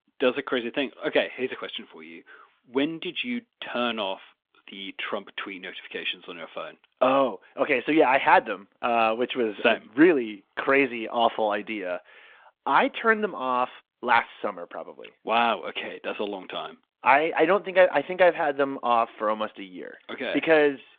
does a crazy thing. Okay, here's a question for you. When did you turn off the Trump tweet notifications on your phone? Oh, okay. So, yeah, I had them, uh, which was Same. a really crazy, awful idea. I turned them off last summer, probably. Wow. Okay, that's a long time. I, I don't think I, I think I've had them off for almost a year. Okay. Because